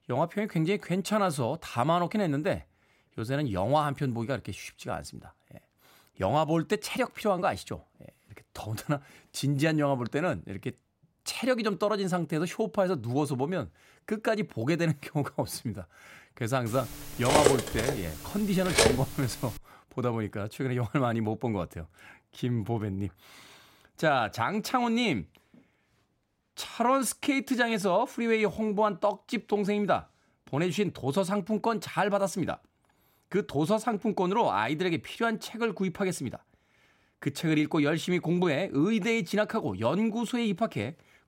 영화표현이 굉장히 괜찮아서 담아놓긴 했는데 요새는 영화 한편 보기가 이렇게 쉽지가 않습니다. 영화 볼때 체력 필요한 거 아시죠? 이렇게 더더나 운 진지한 영화 볼 때는 이렇게 체력이 좀 떨어진 상태에서 쇼파에서 누워서 보면 끝까지 보게 되는 경우가 없습니다. 그래서 항상 영화 볼때 예, 컨디션을 점검하면서 보다 보니까 최근에 영화를 많이 못본것 같아요. 김보배님, 자 장창호님, 차원 스케이트장에서 프리웨이 홍보한 떡집 동생입니다. 보내주신 도서 상품권 잘 받았습니다. 그 도서 상품권으로 아이들에게 필요한 책을 구입하겠습니다. 그 책을 읽고 열심히 공부해 의대에 진학하고 연구소에 입학해.